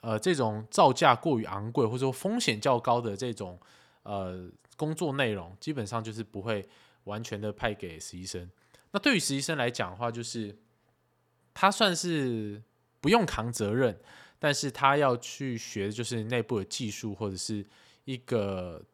呃这种造价过于昂贵或者说风险较高的这种呃工作内容，基本上就是不会完全的派给实习生。那对于实习生来讲的话，就是。他算是不用扛责任，但是他要去学的就是内部的技术或者是一个